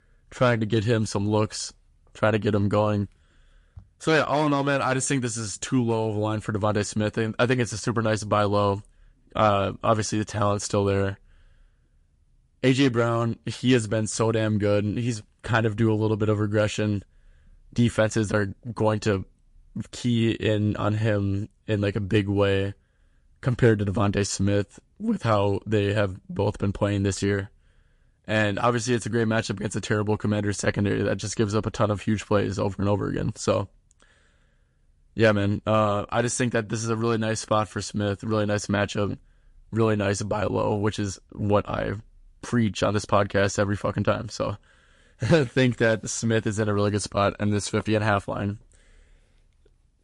trying to get him some looks, try to get him going. So, yeah, all in all, man, I just think this is too low of a line for Devontae Smith. I think it's a super nice buy low. Uh, obviously, the talent's still there. A.J. Brown, he has been so damn good. He's kind of do a little bit of regression. Defenses are going to key in on him in like a big way. Compared to Devontae Smith, with how they have both been playing this year. And obviously, it's a great matchup against a terrible commander secondary that just gives up a ton of huge plays over and over again. So, yeah, man. Uh, I just think that this is a really nice spot for Smith. Really nice matchup. Really nice by low, which is what I preach on this podcast every fucking time. So, I think that Smith is in a really good spot. And this 50 and a half line